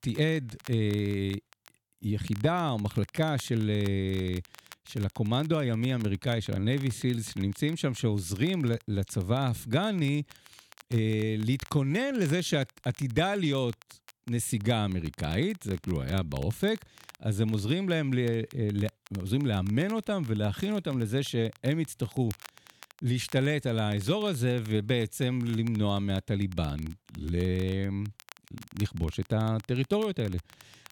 תיעד אה, יחידה או מחלקה של... אה, של הקומנדו הימי האמריקאי, של ה-navy seals, שנמצאים שם, שעוזרים לצבא האפגני אה, להתכונן לזה שעתידה שעת, להיות נסיגה אמריקאית, זה כאילו היה באופק, אז הם עוזרים להם, הם אה, אה, עוזרים לאמן אותם ולהכין אותם לזה שהם יצטרכו להשתלט על האזור הזה, ובעצם למנוע מהטליבאן ל... לכבוש את הטריטוריות האלה.